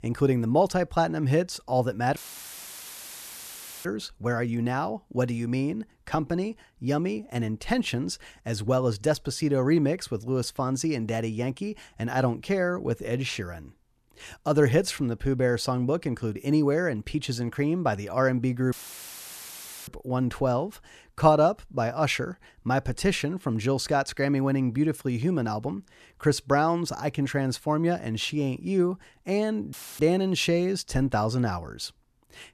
including the multi platinum hits All That Matters, Where Are You Now?, What Do You Mean?, Company, Yummy, and Intentions, as well as Despacito Remix with Louis Fonsi and Daddy Yankee, and I Don't Care with Ed Sheeran. Other hits from the Pooh Bear songbook include Anywhere and Peaches and Cream by the R&B group 112, Caught Up by Usher, My Petition from Jill Scott's Grammy-winning Beautifully Human album, Chris Brown's I Can Transform Ya and She Ain't You, and Dan and Shay's 10,000 Hours.